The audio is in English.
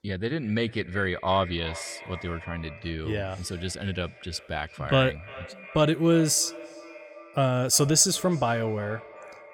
yeah, they didn't make it very obvious what they were trying to do, yeah. And so it just ended up just backfiring. But, but it was, uh, so this is from Bioware,